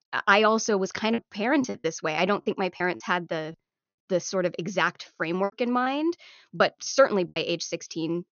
I also was kind of parented this way. I don't think my parents had the. The sort of exact framework in mind. But certainly by age 16,